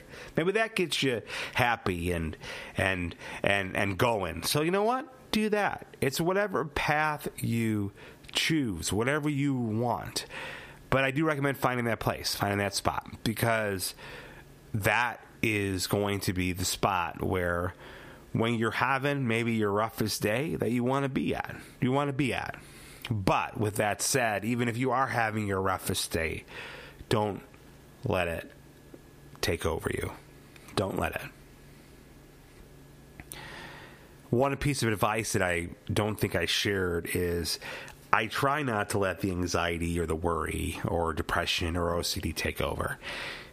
Maybe that gets you happy and, and, and, and going. So, you know what? Do that it's whatever path you choose whatever you want but i do recommend finding that place finding that spot because that is going to be the spot where when you're having maybe your roughest day that you want to be at you want to be at but with that said even if you are having your roughest day don't let it take over you don't let it one piece of advice that I don't think I shared is I try not to let the anxiety or the worry or depression or OCD take over.